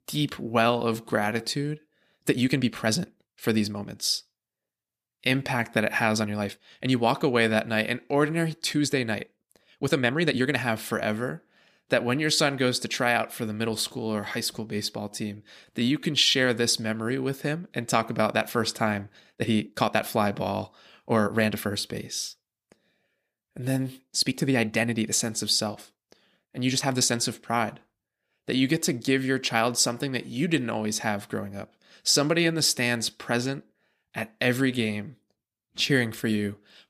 deep well of gratitude that you can be present for these moments impact that it has on your life and you walk away that night an ordinary tuesday night with a memory that you're going to have forever that when your son goes to try out for the middle school or high school baseball team that you can share this memory with him and talk about that first time that he caught that fly ball or ran to first base and then speak to the identity the sense of self and you just have this sense of pride that you get to give your child something that you didn't always have growing up. Somebody in the stands present at every game, cheering for you.